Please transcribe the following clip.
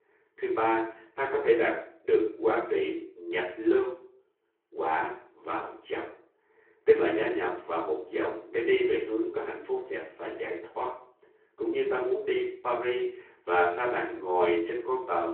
Thứ ba, ta có thể đạt được quả vị nhập lưu, quả vào dòng. Tức là gia nhập vào một dòng để đi về hướng có hạnh phúc và giải thoát. Cũng như ta muốn đi Paris và ta đã ngồi trên con tàu